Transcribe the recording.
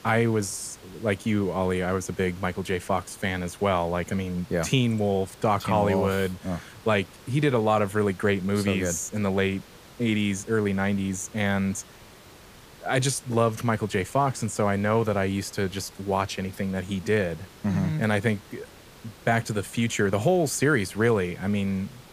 I was like you, Ollie. I was a big Michael J. Fox fan as well. Like, I mean, yeah. Teen Wolf, Doc Teen Hollywood. Wolf. Oh. Like he did a lot of really great movies so in the late '80s, early '90s, and. I just loved Michael J. Fox. And so I know that I used to just watch anything that he did. Mm-hmm. And I think back to the future, the whole series really, I mean,